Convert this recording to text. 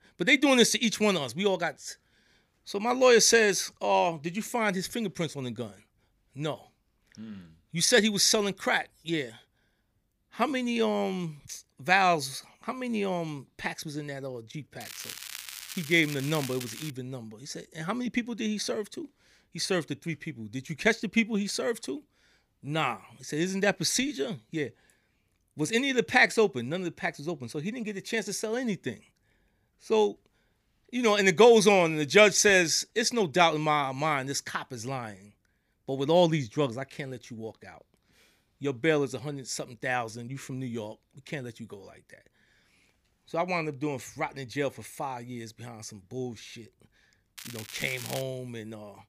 But they doing this to each one of us. We all got So my lawyer says, Oh, did you find his fingerprints on the gun? No. Hmm. You said he was selling crack? Yeah. How many um valves, how many um packs was in that or Jeep pack? So he gave him the number, it was an even number. He said, And how many people did he serve to? He served to three people. Did you catch the people he served to? Nah. He said, Isn't that procedure? Yeah was any of the packs open none of the packs was open so he didn't get a chance to sell anything so you know and it goes on and the judge says it's no doubt in my mind this cop is lying but with all these drugs i can't let you walk out your bail is a hundred something thousand you from new york we can't let you go like that so i wound up doing rotting in jail for five years behind some bullshit you know came home and uh